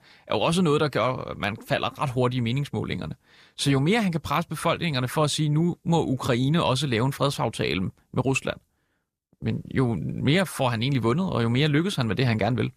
er jo også noget, der gør, at man falder ret hurtigt i meningsmålingerne. Så jo mere han kan presse befolkningerne for at sige, at nu må Ukraine også lave en fredsaftale med Rusland, men jo mere får han egentlig vundet, og jo mere lykkes han med det, han gerne vil.